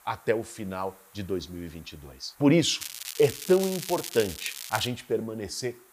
até o final de 2022. Por isso é tão importante a gente permanecer